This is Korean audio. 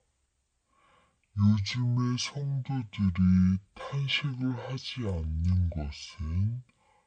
요즘의 성도들이 탄식을 하지 않는 것은